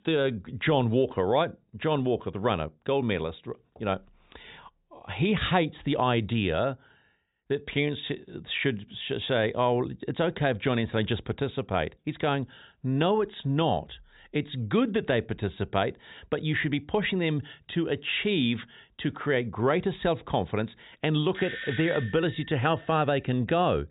the John Walker, right? John Walker, the runner, gold medalist. You know, he hates the idea that parents should say, oh, it's okay if john and they just participate. he's going, no, it's not. it's good that they participate, but you should be pushing them to achieve, to create greater self-confidence and look at their ability to how far they can go.